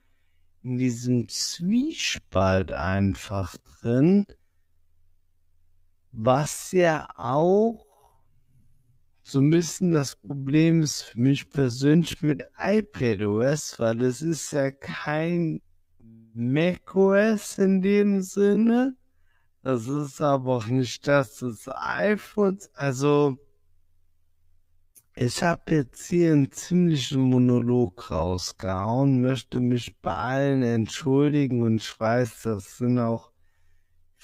in diesem Zwiespalt einfach drin, was ja auch so ein bisschen das Problem ist für mich persönlich mit iPadOS, weil es ist ja kein macOS in dem Sinne. Das ist aber auch nicht das des iPhones. Also ich habe jetzt hier einen ziemlichen Monolog rausgehauen, möchte mich bei allen entschuldigen und ich weiß, das sind auch